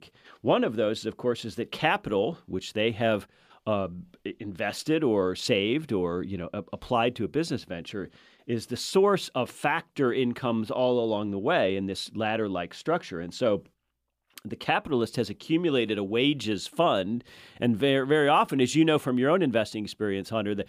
one of those, of course, is that capital which they have. Uh, invested or saved, or you know, a- applied to a business venture, is the source of factor incomes all along the way in this ladder-like structure. And so, the capitalist has accumulated a wages fund, and very, very often, as you know from your own investing experience, Hunter, the,